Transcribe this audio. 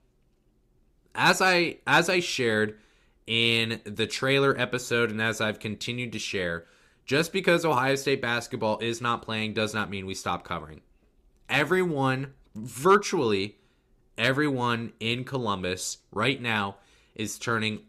as I as I shared in the trailer episode and as I've continued to share, just because Ohio State basketball is not playing does not mean we stop covering. Everyone virtually everyone in Columbus right now is turning